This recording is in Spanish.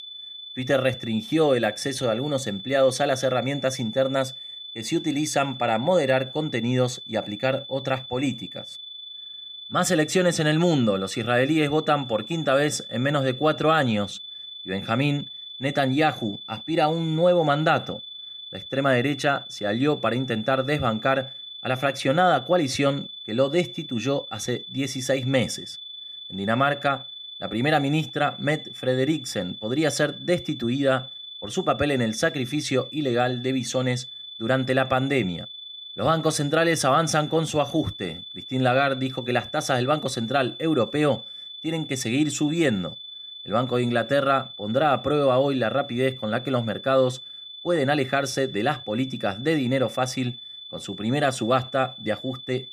Twitter restringió el acceso de algunos empleados a las herramientas internas que se utilizan para moderar contenidos y aplicar otras políticas. Más elecciones en el mundo. Los israelíes votan por quinta vez en menos de cuatro años. Y Benjamín Netanyahu aspira a un nuevo mandato. La extrema derecha se alió para intentar desbancar a la fraccionada coalición que lo destituyó hace 16 meses. En Dinamarca, la primera ministra Met Frederiksen podría ser destituida por su papel en el sacrificio ilegal de bisones durante la pandemia. Los bancos centrales avanzan con su ajuste. Christine Lagarde dijo que las tasas del Banco Central Europeo tienen que seguir subiendo. El Banco de Inglaterra pondrá a prueba hoy la rapidez con la que los mercados pueden alejarse de las políticas de dinero fácil. Con su primera subasta de ajuste